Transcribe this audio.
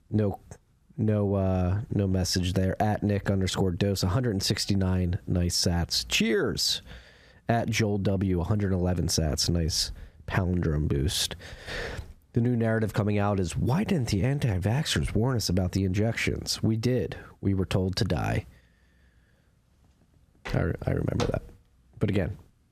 No, no, uh, no message there. At Nick underscore Dose, one hundred and sixty nine nice sats. Cheers. At Joel W, one hundred eleven sats. Nice palindrome boost. The new narrative coming out is: Why didn't the anti-vaxxers warn us about the injections? We did. We were told to die. I, re- I remember that. But again,